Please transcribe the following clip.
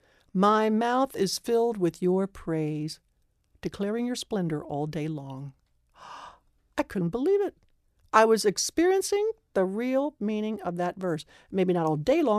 My mouth is filled with your praise, declaring your splendor all day long. I couldn't believe it. I was experiencing the real meaning of that verse, maybe not all day